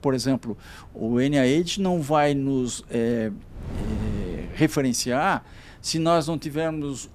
Por exemplo, o NAED não vai nos é, é, referenciar se nós não tivermos